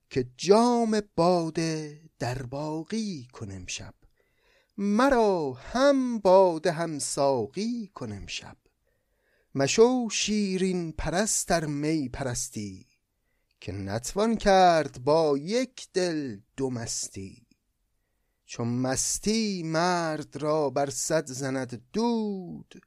که جام باده در باقی کنم شب مرا هم باده هم ساقی کنم شب مشو شیرین در می پرستی که نتوان کرد با یک دل دو مستی چون مستی مرد را بر صد زند دود